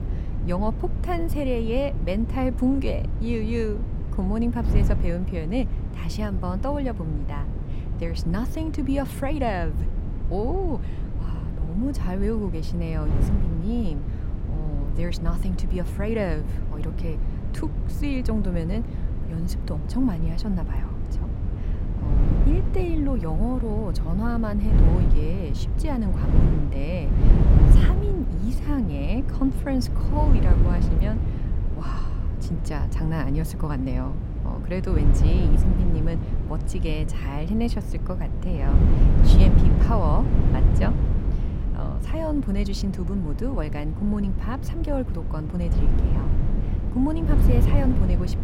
영어 폭탄 세례의 멘탈 붕괴. 유유. 굿모닝 팝스에서 배운 표현을 다시 한번 떠올려 봅니다. There's nothing to be afraid of. 오, 와, 너무 잘 외우고 계시네요, 이승빈님. 어, there's nothing to be afraid of. 어, 이렇게 툭 쓰일 정도면 은 연습도 엄청 많이 하셨나봐요. 그쵸? 어, 1대1로 영어로 전화만 해도 이게 쉽지 않은 관문인데, 3인 이상의 컨퍼런스 콜이라고 하시면, 와, 진짜 장난 아니었을 것 같네요. 그래도 왠지 이승빈님은 멋지게 잘 해내셨을 것 같아요. GMP 파워 맞죠? 어, 사연 보내주신 두분 모두 월간 굿모닝팝 3개월 구독권 보내드릴게요. 굿모닝팝스에 사연 보내고